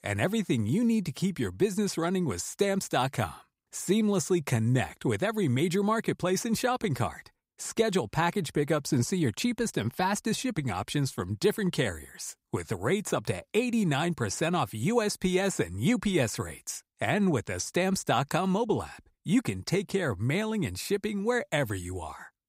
and everything you need to keep your business running with Stamps.com seamlessly connect with every major marketplace and shopping cart. Schedule package pickups and see your cheapest and fastest shipping options from different carriers. With rates up to 89% off USPS and UPS rates. And with the Stamps.com mobile app, you can take care of mailing and shipping wherever you are.